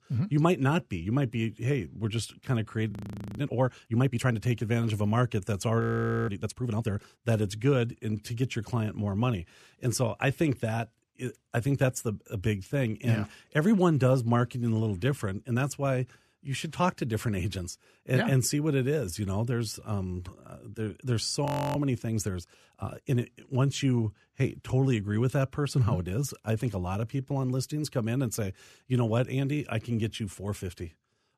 you might not be you might be hey we're just kind of creating it or you might be trying to take advantage of a market that's already that's proven out there that it's good and to get your client more money and so i think that i think that's the a big thing and yeah. everyone does marketing a little different and that's why you should talk to different agents and, yeah. and see what it is you know there's, um, uh, there, there's so many things there's uh, in it, once you hey totally agree with that person mm-hmm. how it is i think a lot of people on listings come in and say you know what andy i can get you 450